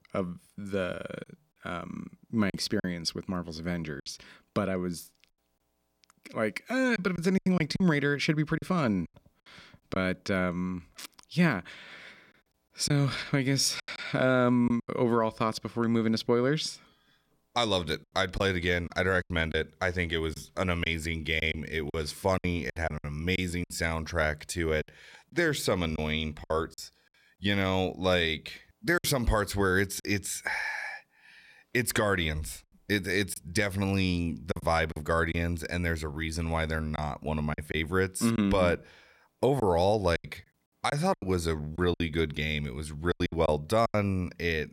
of the um my experience with marvel's avengers but i was like uh, but if it's anything like tomb raider it should be pretty fun but um yeah so i guess um overall thoughts before we move into spoilers i loved it i'd play it again i'd recommend it i think it was an amazing game it was funny it had an amazing soundtrack to it there's some annoying parts you know like there are some parts where it's it's it's guardians it, it's definitely the vibe of guardians and there's a reason why they're not one of my favorites mm-hmm. but overall like I thought it was a really good game. It was really well done. It